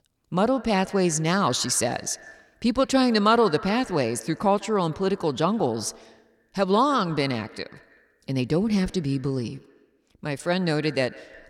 Muddled pathways now, she says. People trying to muddle the pathways through cultural and political jungles have long been active and they don't have to be believed. my friend noted that